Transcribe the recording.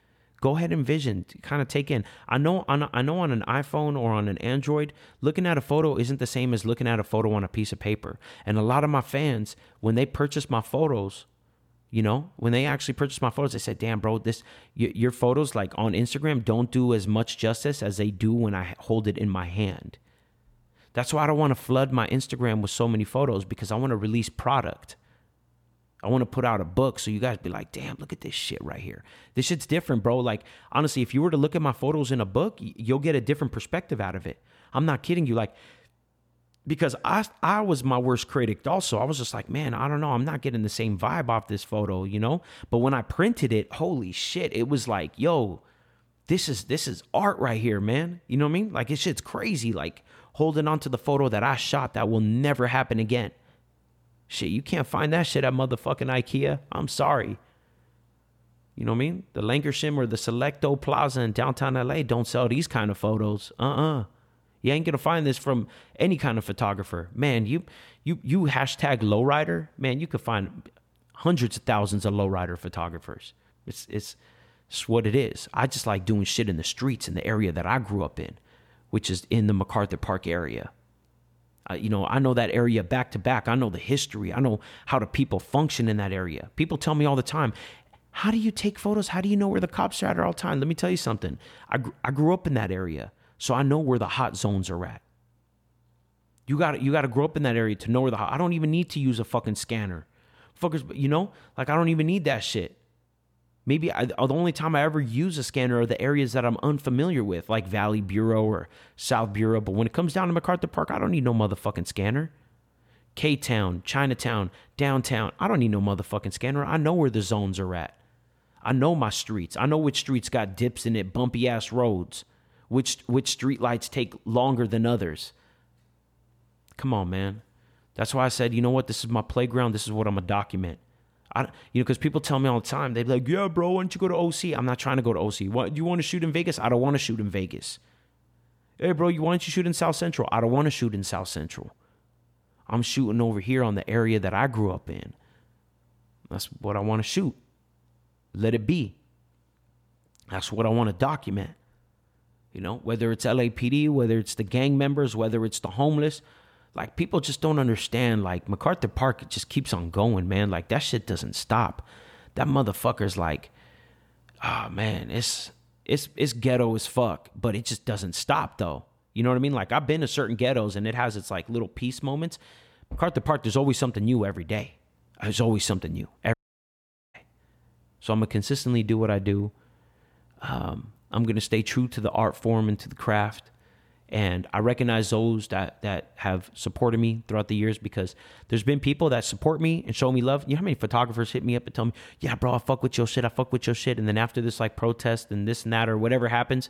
go ahead and envision, kind of take in. I know on a, I know on an iPhone or on an Android, looking at a photo isn't the same as looking at a photo on a piece of paper. And a lot of my fans when they purchase my photos, you know when they actually purchase my photos they said damn bro this your, your photos like on instagram don't do as much justice as they do when i hold it in my hand that's why i don't want to flood my instagram with so many photos because i want to release product i want to put out a book so you guys be like damn look at this shit right here this shit's different bro like honestly if you were to look at my photos in a book you'll get a different perspective out of it i'm not kidding you like because I I was my worst critic also. I was just like, man, I don't know. I'm not getting the same vibe off this photo, you know? But when I printed it, holy shit, it was like, yo, this is this is art right here, man. You know what I mean? Like it's it's crazy. Like holding on to the photo that I shot that will never happen again. Shit, you can't find that shit at motherfucking IKEA. I'm sorry. You know what I mean? The Langersham or the Selecto Plaza in downtown LA don't sell these kind of photos. Uh-uh you ain't gonna find this from any kind of photographer man you, you, you hashtag lowrider man you can find hundreds of thousands of lowrider photographers it's, it's, it's what it is i just like doing shit in the streets in the area that i grew up in which is in the macarthur park area uh, you know i know that area back to back i know the history i know how do people function in that area people tell me all the time how do you take photos how do you know where the cops are at all the time let me tell you something i, gr- I grew up in that area so I know where the hot zones are at. You got you to grow up in that area to know where the hot... I don't even need to use a fucking scanner. Fuckers, you know? Like, I don't even need that shit. Maybe I, the only time I ever use a scanner are the areas that I'm unfamiliar with, like Valley Bureau or South Bureau. But when it comes down to MacArthur Park, I don't need no motherfucking scanner. K-Town, Chinatown, Downtown. I don't need no motherfucking scanner. I know where the zones are at. I know my streets. I know which streets got dips in it, bumpy-ass roads. Which, which streetlights take longer than others? Come on, man. That's why I said, you know what? This is my playground. This is what I'm going to document. I, you know, because people tell me all the time, they be like, yeah, bro, why don't you go to OC? I'm not trying to go to OC. Do you want to shoot in Vegas? I don't want to shoot in Vegas. Hey, bro, you, why don't you shoot in South Central? I don't want to shoot in South Central. I'm shooting over here on the area that I grew up in. That's what I want to shoot. Let it be. That's what I want to document. You know, whether it's LAPD, whether it's the gang members, whether it's the homeless, like people just don't understand. Like MacArthur Park, it just keeps on going, man. Like that shit doesn't stop. That motherfucker's like, ah, oh, man, it's it's it's ghetto as fuck, but it just doesn't stop, though. You know what I mean? Like I've been to certain ghettos, and it has its like little peace moments. MacArthur Park, there's always something new every day. There's always something new every day. So I'm gonna consistently do what I do. Um. I'm gonna stay true to the art form and to the craft. And I recognize those that that have supported me throughout the years because there's been people that support me and show me love. You know how many photographers hit me up and tell me, yeah, bro, I fuck with your shit, I fuck with your shit. And then after this like protest and this and that or whatever happens,